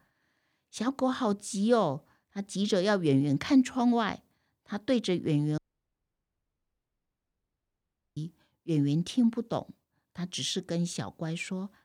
，小狗好急哦！它急着要远远看窗外，它对着远远远远听不懂，它只是跟小乖说